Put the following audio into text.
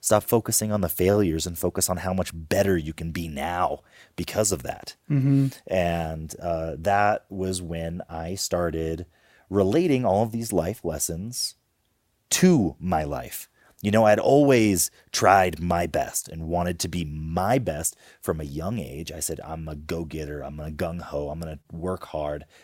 Stop focusing on the failures and focus on how much better you can be now. Because of that. Mm-hmm. And uh, that was when I started relating all of these life lessons to my life. You know, I'd always tried my best and wanted to be my best from a young age. I said, I'm a go getter. I'm a gung ho. I'm going to work hard.